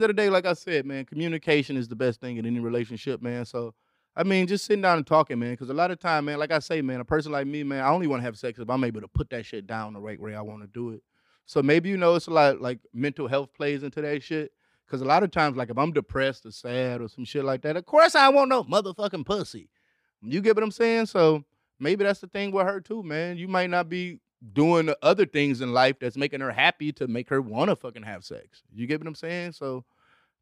of the day, like I said, man, communication is the best thing in any relationship, man. So I mean, just sitting down and talking, man. Cause a lot of time, man, like I say, man, a person like me, man, I only want to have sex if I'm able to put that shit down the right way. I want to do it. So maybe you know it's a lot of, like mental health plays into that shit. Cause a lot of times, like if I'm depressed or sad or some shit like that, of course I want no motherfucking pussy. You get what I'm saying? So maybe that's the thing with her too, man. You might not be doing the other things in life that's making her happy to make her want to fucking have sex. You get what I'm saying? So